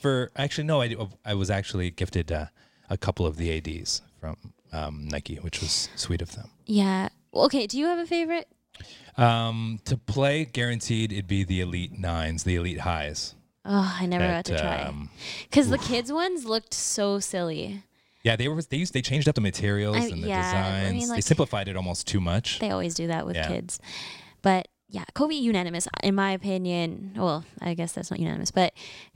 for actually no, I I was actually gifted. uh, a couple of the ads from um, Nike, which was sweet of them. Yeah. Okay. Do you have a favorite? Um, to play, guaranteed, it'd be the elite nines, the elite highs. Oh, I never that, got to try. Because um, the kids ones looked so silly. Yeah, they were. They used. They changed up the materials I, and the yeah, designs. I mean, like, they simplified it almost too much. They always do that with yeah. kids. But. Yeah, Kobe unanimous. In my opinion, well, I guess that's not unanimous, but